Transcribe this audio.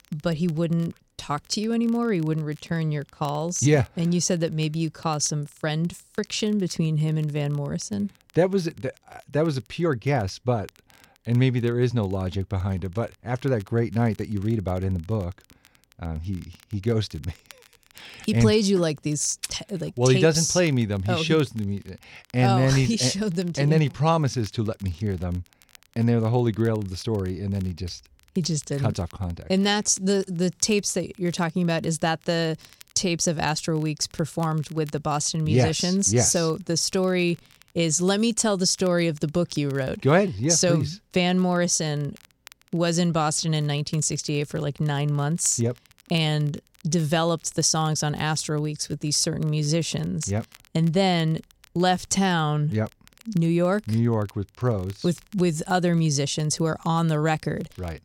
but he wouldn't talk to you anymore. He wouldn't return your calls. Yeah, and you said that maybe you caused some friend friction between him and Van Morrison. That was that, uh, that was a pure guess, but and maybe there is no logic behind it. But after that great night that you read about in the book, um, he he ghosted me. He and, plays you like these, t- like. Well, tapes. he doesn't play me them. He oh, shows them to me, and oh, then he, he showed and, them. To and you. then he promises to let me hear them, and they're the Holy Grail of the story. And then he just he just didn't. cuts off contact. And that's the the tapes that you're talking about. Is that the tapes of Astro Weeks performed with the Boston musicians? Yes, yes. So the story is: Let me tell the story of the book you wrote. Go ahead. yeah, So please. Van Morrison was in Boston in 1968 for like nine months. Yep. And. Developed the songs on Astro Weeks with these certain musicians, yep, and then left town, yep, New York, New York with pros with with other musicians who are on the record, right.